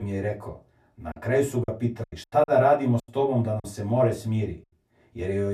je rekao. Na kraju su ga pitali šta da radimo s tobom da nam se more smiri, jer je,